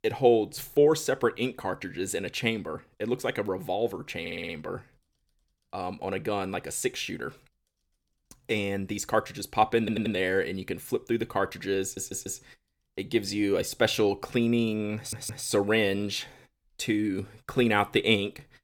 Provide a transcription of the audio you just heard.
it holds four separate ink cartridges in a chamber. It looks like a revolver chamber um, on a gun, like a six-shooter. And these cartridges pop in there, and you can flip through the cartridges. It gives you a special cleaning syringe to clean out the ink